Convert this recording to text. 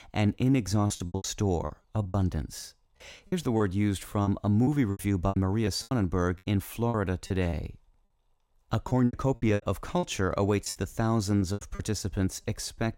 an inexhaustible store, abundance. Here's the word used from a movie review by Maria Sonnenberg in Florida today. A cornucopia of culture awaits the thousands of participants